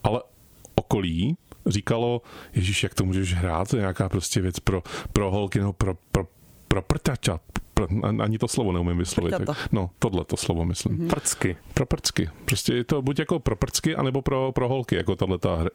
ale okolí říkalo, Ježíš, jak to můžeš hrát, to je nějaká prostě věc pro, pro holky, nebo pro, pro, pro ani to slovo neumím vyslovit. Tak no, tohle to slovo myslím. Prdzky. Pro Prcky. Pro prcky. Prostě je to buď jako pro prcky, anebo pro, pro holky, jako tahle ta